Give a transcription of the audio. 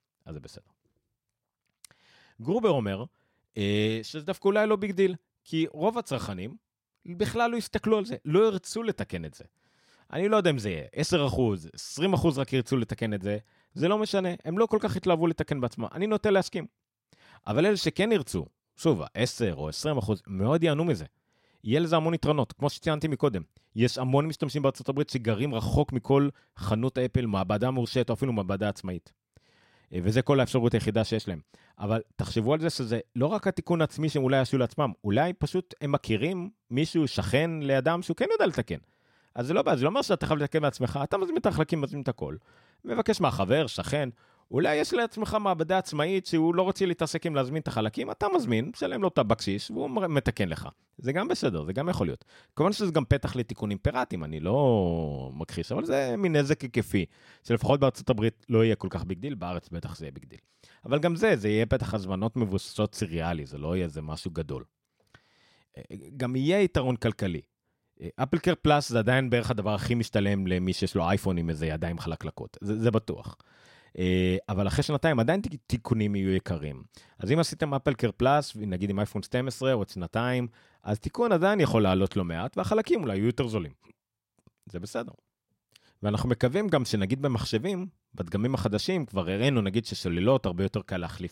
אז זה בסדר. גרובר אומר שזה דווקא אולי לא ביג דיל, כי רוב הצרכנים בכלל לא יסתכלו על זה, לא ירצו לתקן את זה. אני לא יודע אם זה יהיה 10%, 20% רק ירצו לתקן את זה, זה לא משנה, הם לא כל כך התלהבו לתקן בעצמם, אני נוטה להסכים. אבל אלה שכן ירצו, שוב, 10 או 20 אחוז, מאוד יענו מזה. יהיה לזה המון יתרונות, כמו שציינתי מקודם. יש המון משתמשים בארצות הברית שגרים רחוק מכל חנות אפל, מעבדה מורשית, או אפילו מעבדה עצמאית. וזה כל האפשרות היחידה שיש להם. אבל תחשבו על זה שזה לא רק התיקון העצמי שהם אולי ישו לעצמם, אולי פשוט הם מכירים מישהו, שכן לאדם שהוא כן יודע לתקן. אז זה לא בעד, זה לא אומר שאתה חייב לתקן מעצמך, אתה מזמין את החלקים, מזמין את הכל, מבקש מהחבר, שכן. אולי יש לעצמך מעבדה עצמאית שהוא לא רוצה להתעסק עם להזמין את החלקים, אתה מזמין, תשלם לו את טבקסיס והוא מתקן לך. זה גם בסדר, זה גם יכול להיות. כמובן שזה גם פתח לתיקונים פיראטים, אני לא מכחיש, אבל זה מין מנזק היקפי. שלפחות בארצות הברית לא יהיה כל כך ביג דיל, בארץ בטח זה יהיה ביג דיל. אבל גם זה, זה יהיה פתח הזמנות מבוססות סריאלי, זה לא יהיה איזה משהו גדול. גם יהיה יתרון כלכלי. אפל קר פלאס זה עדיין בערך הדבר הכי משתלם למי שיש לו אייפון עם איזה ידיים אבל אחרי שנתיים עדיין תיקונים יהיו יקרים. אז אם עשיתם אפל קר פלאס נגיד עם אייפון 12 או את שנתיים, אז תיקון עדיין יכול לעלות לא מעט והחלקים אולי יהיו יותר זולים. זה בסדר. ואנחנו מקווים גם שנגיד במחשבים. בדגמים החדשים כבר הראינו נגיד ששוללות הרבה יותר קל